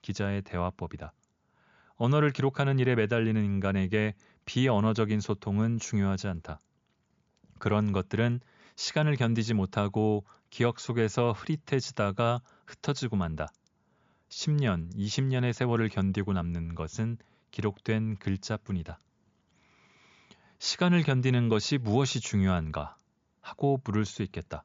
기자의 대화법이다. 언어를 기록하는 일에 매달리는 인간에게 비언어적인 소통은 중요하지 않다. 그런 것들은 시간을 견디지 못하고 기억 속에서 흐릿해지다가 흩어지고 만다. 10년, 20년의 세월을 견디고 남는 것은 기록된 글자뿐이다. 시간을 견디는 것이 무엇이 중요한가? 하고 부를 수 있겠다.